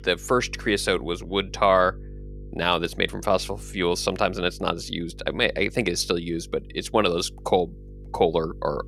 the first creosote was wood tar now that's made from fossil fuels sometimes and it's not as used i may i think it's still used but it's one of those coal coal or or,